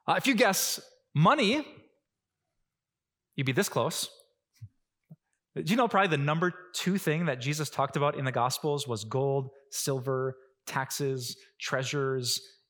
Uh, if you guess money you'd be this close do you know probably the number two thing that jesus talked about in the gospels was gold silver taxes treasures